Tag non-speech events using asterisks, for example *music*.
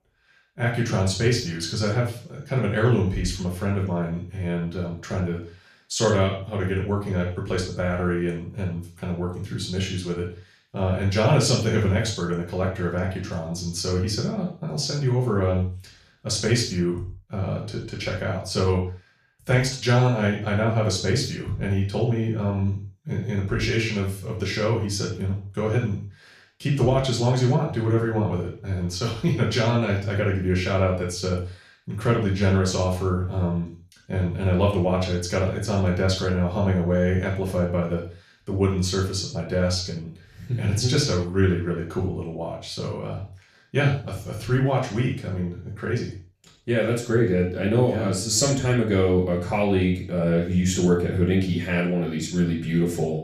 Accutron space views, because I have kind of an heirloom piece from a friend of mine and i um, trying to sort out how to get it working. I replaced the battery and and kind of working through some issues with it. Uh, and John is something of an expert and a collector of Accutrons. And so he said, oh, I'll send you over a a space view uh to to check out. So thanks to John I I now have a space view and he told me um in, in appreciation of of the show he said you know go ahead and keep the watch as long as you want, do whatever you want with it. And so you know John I I got to give you a shout out that's a incredibly generous offer um and and I love the watch. It's got a, it's on my desk right now humming away amplified by the the wooden surface of my desk and *laughs* and it's just a really really cool little watch. So uh yeah, a, th- a three watch week. I mean, crazy. Yeah, that's great. I, I know yeah. uh, some time ago, a colleague uh, who used to work at Hodinki had one of these really beautiful